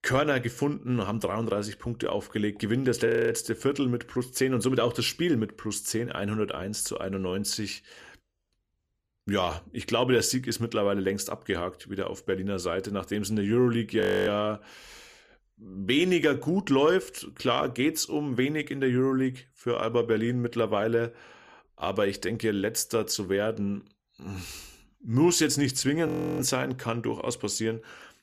Körner gefunden, haben 33 Punkte aufgelegt, gewinnen das letzte Viertel mit plus 10 und somit auch das Spiel mit plus 10, 101 zu 91. Ja, ich glaube, der Sieg ist mittlerweile längst abgehakt, wieder auf Berliner Seite, nachdem es in der Euroleague ja weniger gut läuft. Klar geht es um wenig in der Euroleague für Alba Berlin mittlerweile, aber ich denke, letzter zu werden, muss jetzt nicht zwingend sein, kann durchaus passieren.